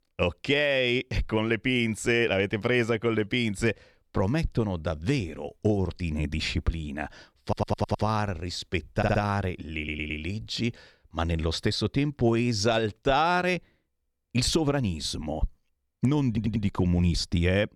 Ok, con le pinze, l'avete presa con le pinze. Promettono davvero ordine e disciplina, far rispettare le leggi, ma nello stesso tempo esaltare il sovranismo. Non di comunisti, eh,